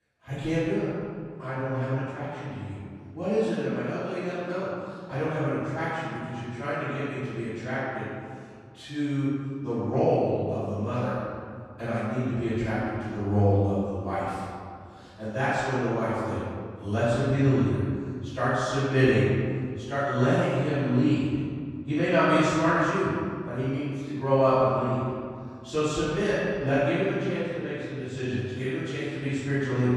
I can't do it. I don't have an attraction to you. What is it? Am I ugly now? No. I don't have an attraction because you're trying to get me to be attracted to the role of the mother and I need to be attracted to the role of the wife. And that's when the wife then lets him be the leader, starts submitting, start letting him lead. He may not be as smart as you, but he needs to grow up and lead. So submit, let, give him a chance to make some decisions, give him a chance to be a spiritual leader.